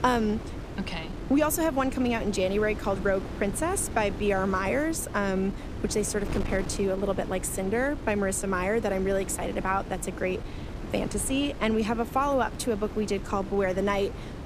um Okay. We also have one coming out in January called Rogue Princess by B.R. Myers, um, which they sort of compared to a little bit like Cinder by Marissa Meyer, that I'm really excited about. That's a great fantasy. And we have a follow up to a book we did called Beware the Night.